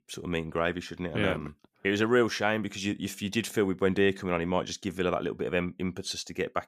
sort of mean gravy, shouldn't it? Yeah. Um, it was a real shame because you, if you did feel with Wendy coming on, he might just give Villa that little bit of em- impetus to get